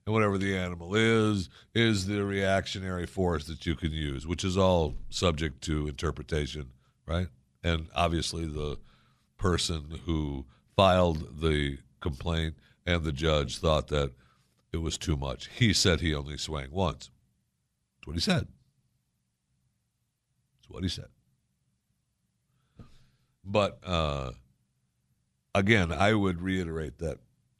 and whatever the animal is, is the reactionary force that you can use, which is all subject to interpretation, right? And obviously the person who filed the complaint and the judge thought that it was too much. He said he only swang once. That's what he said. What he said. But uh, again, I would reiterate that